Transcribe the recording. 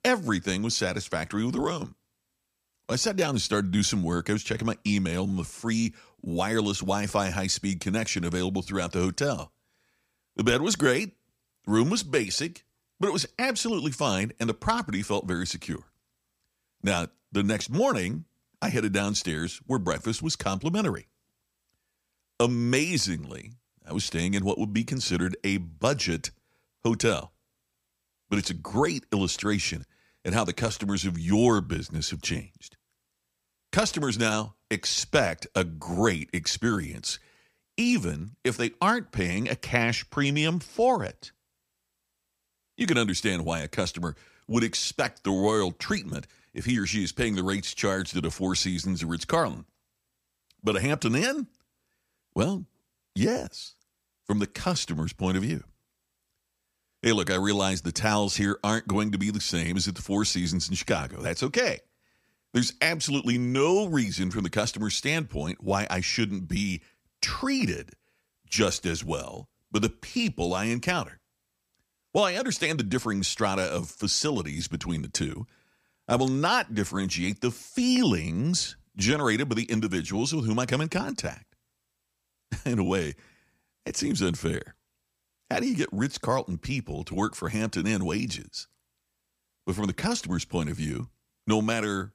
everything was satisfactory with the room i sat down and started to do some work i was checking my email and the free wireless wi-fi high-speed connection available throughout the hotel the bed was great the room was basic but it was absolutely fine and the property felt very secure now the next morning i headed downstairs where breakfast was complimentary amazingly i was staying in what would be considered a budget hotel but it's a great illustration at how the customers of your business have changed customers now expect a great experience even if they aren't paying a cash premium for it. you can understand why a customer would expect the royal treatment if he or she is paying the rates charged at a four seasons or ritz carlton but a hampton inn well yes from the customer's point of view. hey look i realize the towels here aren't going to be the same as at the four seasons in chicago that's okay. There's absolutely no reason from the customer's standpoint why I shouldn't be treated just as well by the people I encounter. While I understand the differing strata of facilities between the two, I will not differentiate the feelings generated by the individuals with whom I come in contact. In a way, it seems unfair. How do you get Ritz Carlton people to work for Hampton Inn wages? But from the customer's point of view, no matter.